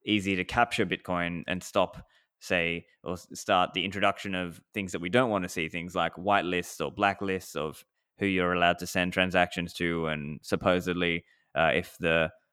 easy to capture Bitcoin and stop, say, or start the introduction of things that we don't want to see, things like whitelists or blacklists of who you're allowed to send transactions to. And supposedly, uh, if the